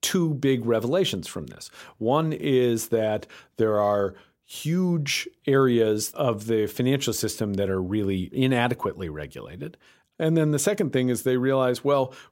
two big revelations from this one is that there are huge areas of the financial system that are really inadequately regulated and then the second thing is they realize, well,